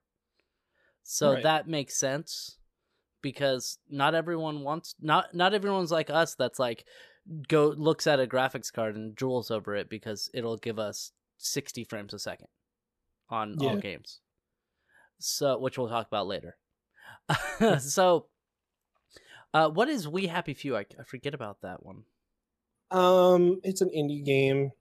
So right. that makes sense because not everyone wants not not everyone's like us. That's like go looks at a graphics card and drools over it because it'll give us sixty frames a second on yeah. all games. So which we'll talk about later. so. Uh, what is We Happy Few? I, I forget about that one. Um, it's an indie game.